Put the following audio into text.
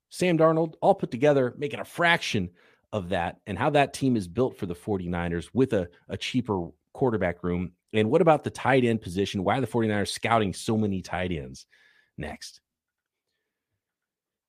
Sam Darnold, all put together, making a fraction of that, and how that team is built for the 49ers with a, a cheaper quarterback room. And what about the tight end position? Why are the 49ers scouting so many tight ends? Next.